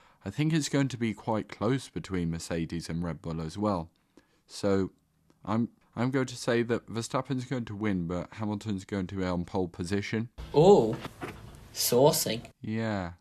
I think it's going to be quite close between Mercedes and Red Bull as well. So I'm I'm going to say that Verstappen's going to win, but Hamilton's going to be on pole position. Oh, sourcing. Yeah,